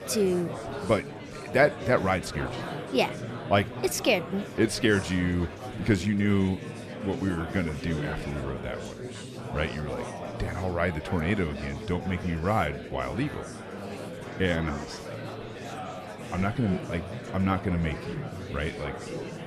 to but th- that that ride scared you yeah like it scared me it scared you because you knew what we were gonna do after we rode that one right you were like dad i'll ride the tornado again don't make me ride wild eagle and i was like i'm not gonna like i'm not gonna make you right like